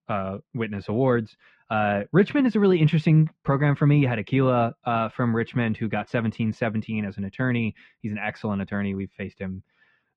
uh, witness awards. Uh, Richmond is a really interesting program for me. You had Akila uh, from Richmond who got 17 17 as an attorney. He's an excellent attorney. We've faced him